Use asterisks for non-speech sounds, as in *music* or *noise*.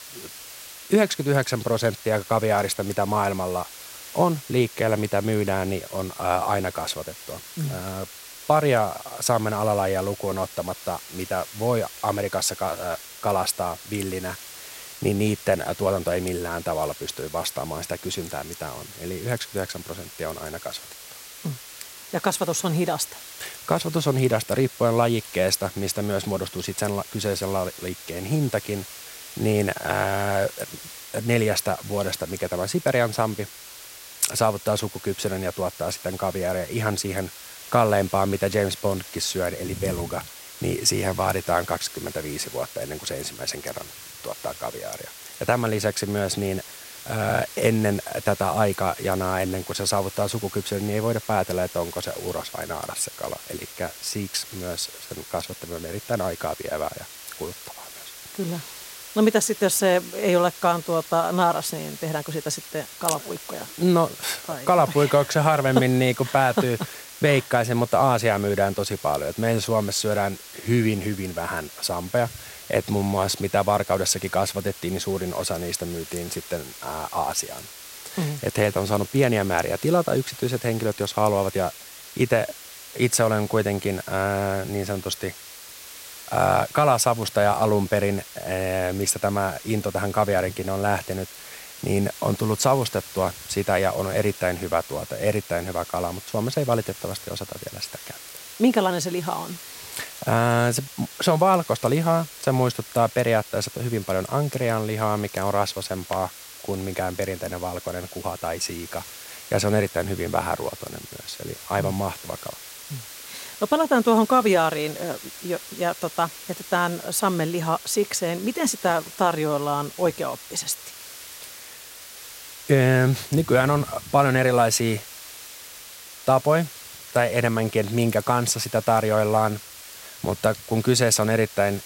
99 prosenttia kaviaarista, mitä maailmalla on liikkeellä, mitä myydään, niin on aina kasvatettua. Mm-hmm. Paria saamen alalajia lukuun ottamatta, mitä voi Amerikassa kalastaa villinä, niin niiden tuotanto ei millään tavalla pysty vastaamaan sitä kysyntää, mitä on. Eli 99 prosenttia on aina kasvatettua. Ja kasvatus on hidasta? Kasvatus on hidasta riippuen lajikkeesta, mistä myös muodostuu sitten sen kyseisen lajikkeen hintakin. Niin äh, neljästä vuodesta, mikä tämä Siberian sampi saavuttaa sukukypsynä ja tuottaa sitten kaviaria ihan siihen kalleimpaan, mitä James Bondkin syö, eli beluga. Niin siihen vaaditaan 25 vuotta ennen kuin se ensimmäisen kerran tuottaa kaviaaria. Ja tämän lisäksi myös niin ää, ennen tätä aikajanaa, ennen kuin se saavuttaa sukukypsyyden, niin ei voida päätellä, että onko se uros vai naaras se kala. Eli siksi myös sen kasvattaminen on erittäin aikaa vievää ja kuluttavaa myös. Kyllä. No mitä sitten, jos se ei olekaan tuota naaras, niin tehdäänkö siitä sitten kalapuikkoja? No kalapuikkoja se *laughs* harvemmin niin kuin päätyy, veikkaisin, mutta aasia myydään tosi paljon. Meidän Suomessa syödään hyvin, hyvin vähän sampea, Et muun muassa mitä varkaudessakin kasvatettiin, niin suurin osa niistä myytiin sitten ää, Aasiaan. Et heiltä on saanut pieniä määriä tilata yksityiset henkilöt, jos haluavat ja itse, itse olen kuitenkin ää, niin sanotusti Äh, kala Savustaja alun perin, äh, mistä tämä into tähän kaviarinkin on lähtenyt, niin on tullut savustettua sitä ja on erittäin hyvä tuota, erittäin hyvä kala, mutta Suomessa ei valitettavasti osata vielä sitä käyttää. Minkälainen se liha on? Äh, se, se on valkoista lihaa. Se muistuttaa periaatteessa että hyvin paljon ankerian lihaa, mikä on rasvasempaa kuin mikään perinteinen valkoinen kuha tai siika. Ja se on erittäin hyvin vähäruotoinen myös, eli aivan mm. mahtava kala. No palataan tuohon kaviaariin ja, ja tota, jätetään sammen liha sikseen. Miten sitä tarjoillaan oikeaoppisesti? Ee, nykyään on paljon erilaisia tapoja tai enemmänkin, minkä kanssa sitä tarjoillaan, mutta kun kyseessä on erittäin